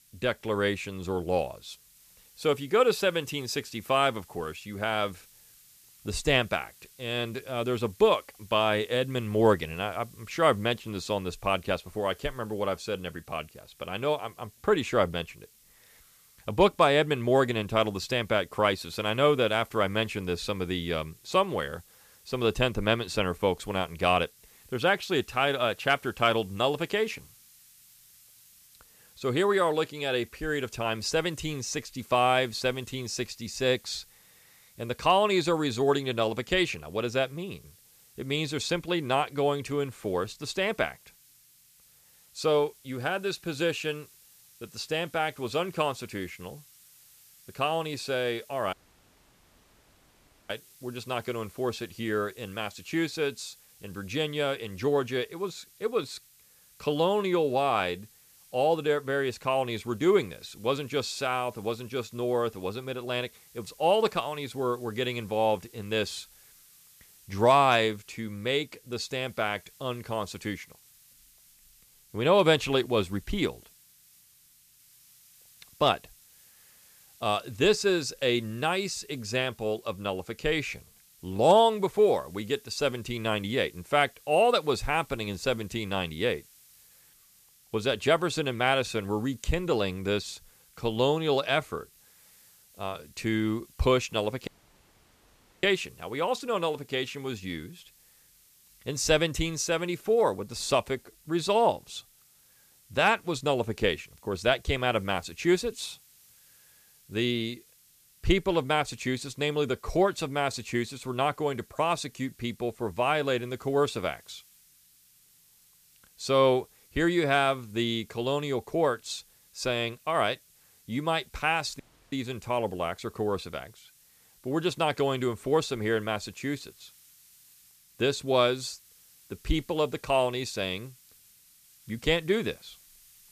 declarations or laws. So if you go to 1765, of course, you have the stamp act and uh, there's a book by edmund morgan and I, i'm sure i've mentioned this on this podcast before i can't remember what i've said in every podcast but i know I'm, I'm pretty sure i've mentioned it a book by edmund morgan entitled the stamp act crisis and i know that after i mentioned this some of the um, somewhere some of the 10th amendment center folks went out and got it there's actually a, tit- a chapter titled nullification so here we are looking at a period of time 1765 1766 and the colonies are resorting to nullification. Now what does that mean? It means they're simply not going to enforce the Stamp Act. So you had this position that the Stamp Act was unconstitutional. The colonies say, all right, we're just not going to enforce it here in Massachusetts, in Virginia, in Georgia. it was it was colonial wide. all the various colonies were doing this. It wasn't just South, it wasn't just north, it wasn't mid-Atlantic. It was all the colonies were, were getting involved in this. Drive to make the Stamp Act unconstitutional. We know eventually it was repealed. But uh, this is a nice example of nullification long before we get to 1798. In fact, all that was happening in 1798 was that Jefferson and Madison were rekindling this colonial effort uh, to push nullification. Now, we also know nullification was used. In 1774, with the Suffolk Resolves. That was nullification. Of course, that came out of Massachusetts. The people of Massachusetts, namely the courts of Massachusetts, were not going to prosecute people for violating the coercive acts. So here you have the colonial courts saying, all right, you might pass these intolerable acts or coercive acts, but we're just not going to enforce them here in Massachusetts. This was the people of the colonies saying, you can't do this.